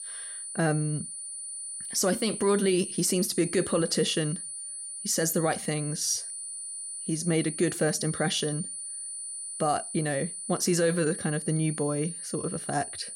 Um, so I think broadly, he seems to be a good politician. He says the right things. He's made a good first impression. But you know, once he's over the kind of the new boy sort of effect,